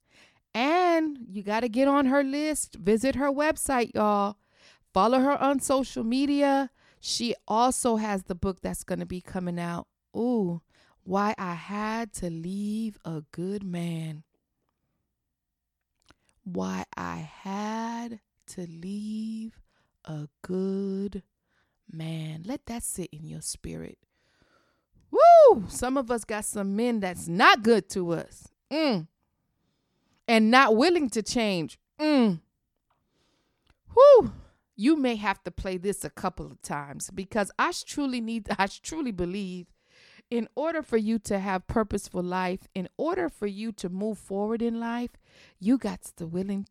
And you got to get on her list. Visit her website, y'all. Follow her on social media. She also has the book that's going to be coming out. Ooh, why I had to leave a good man. Why I had to leave a good man. Let that sit in your spirit. Woo, some of us got some men that's not good to us. Mm. And not willing to change. Mm. Woo. You may have to play this a couple of times because I truly need. I truly believe, in order for you to have purposeful life, in order for you to move forward in life, you got to willing.